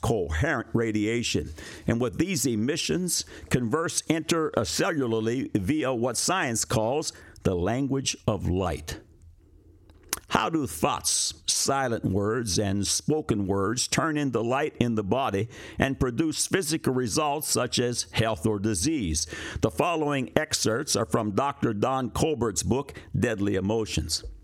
coherent radiation, and with these emissions converse intercellularly via what science calls the language of light. How do thoughts, silent words, and spoken words turn into light in the body? And produce physical results such as health or disease. The following excerpts are from Dr. Don Colbert's book, Deadly Emotions.